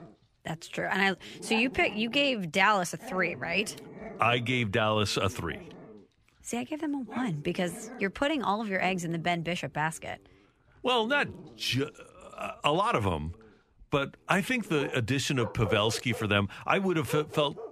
That's true. And I so you pick you gave Dallas a 3, right? I gave Dallas a 3. See, I gave them a 1 because you're putting all of your eggs in the Ben Bishop basket. Well, not ju- a lot of them but i think the addition of pavelski for them i would have felt